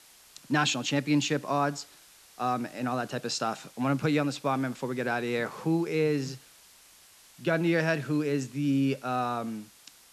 national championship odds um and all that type of stuff. I am going to put you on the spot, man before we get out of here. who is got into your head who is the um